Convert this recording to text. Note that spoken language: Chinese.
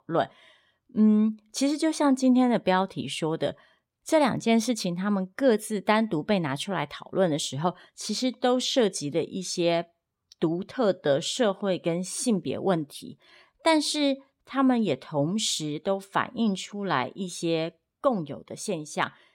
论。嗯，其实就像今天的标题说的，这两件事情，他们各自单独被拿出来讨论的时候，其实都涉及了一些独特的社会跟性别问题，但是他们也同时都反映出来一些共有的现象